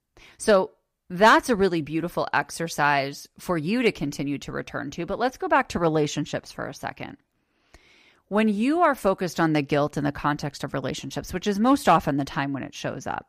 so that's a really beautiful exercise for you to continue to return to. But let's go back to relationships for a second. When you are focused on the guilt in the context of relationships, which is most often the time when it shows up,